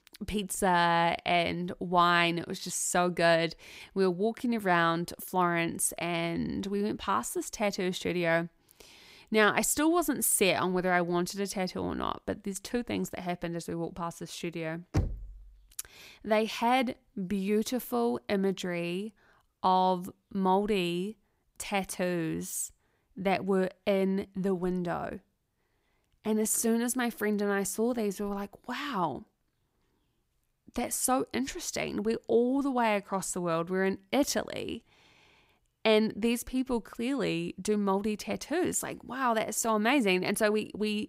pizza and wine it was just so good we were walking around florence and we went past this tattoo studio now i still wasn't set on whether i wanted a tattoo or not but there's two things that happened as we walked past the studio they had beautiful imagery of mouldy tattoos that were in the window. And as soon as my friend and I saw these, we were like, wow, that's so interesting. We're all the way across the world. We're in Italy. And these people clearly do moldy tattoos. Like, wow, that is so amazing. And so we we